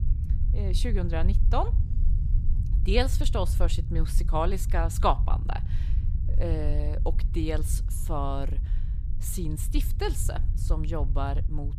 Dels förstås för sitt musikaliska skapande eh, och dels för sin stiftelse som jobbar